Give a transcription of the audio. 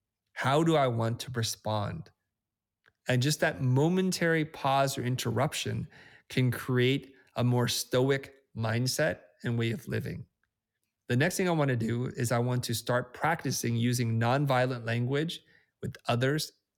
how do i want to respond and just that momentary pause or interruption can create a more stoic mindset and way of living the next thing i want to do is i want to start practicing using nonviolent language with others